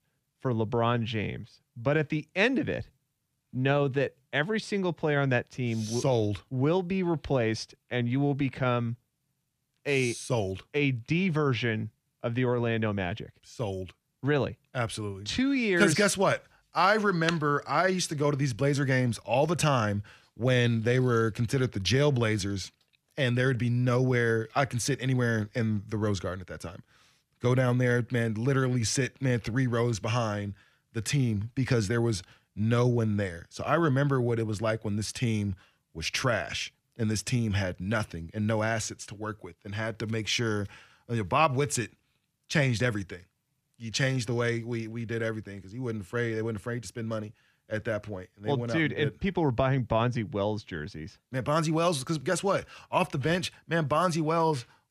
for LeBron James, but at the end of it?" Know that every single player on that team w- sold. will be replaced, and you will become a sold a d version of the Orlando Magic. Sold, really, absolutely. Two years. Because guess what? I remember I used to go to these Blazer games all the time when they were considered the jailblazers and there would be nowhere I can sit anywhere in the Rose Garden at that time. Go down there, man. Literally, sit man three rows behind the team because there was. No one there. So I remember what it was like when this team was trash and this team had nothing and no assets to work with and had to make sure. I mean, Bob Witsit changed everything. He changed the way we, we did everything because he wasn't afraid. They weren't afraid to spend money at that point. And they well, went dude, and and went. people were buying Bonzi Wells jerseys. Man, Bonzi Wells, because guess what? Off the bench, man, Bonzi Wells